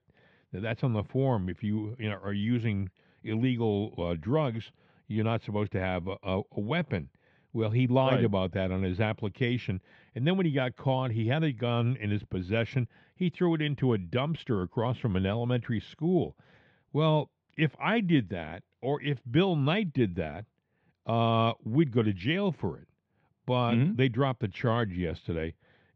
Now, that's on the form if you you know are using illegal uh, drugs. You're not supposed to have a, a weapon. Well, he lied right. about that on his application, and then when he got caught, he had a gun in his possession. He threw it into a dumpster across from an elementary school. Well, if I did that, or if Bill Knight did that, uh, we'd go to jail for it. But mm-hmm. they dropped the charge yesterday,